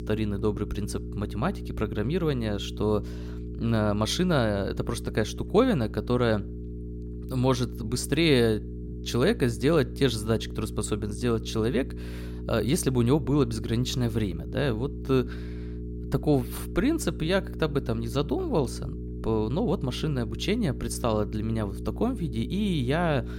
добрый принцип математики, программирования, что машина — это просто такая штуковина, которая может быстрее человека сделать те же задачи, которые способен сделать человек, если бы у него было безграничное время. Да? И вот такого, в принципе, я как-то об этом не задумывался, но вот машинное обучение предстало для меня вот в таком виде, и я